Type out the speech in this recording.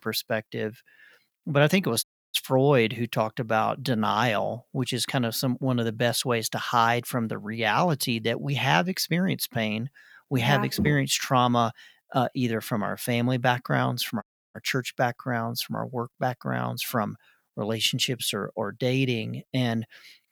perspective. But I think it was Freud who talked about denial, which is kind of some one of the best ways to hide from the reality that we have experienced pain, we have yeah. experienced trauma, uh, either from our family backgrounds, from our church backgrounds, from our work backgrounds, from. Relationships or, or dating. And